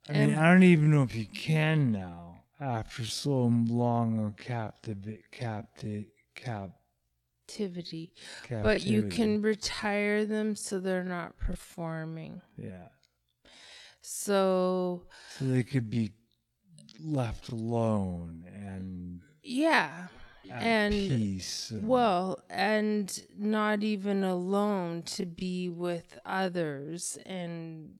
I mean, and I don't even know if you can now after so long of captive, captive cap, captivity. But you can retire them so they're not performing. Yeah. So. So they could be left alone and. Yeah, at and peace or, well, and not even alone to be with others. And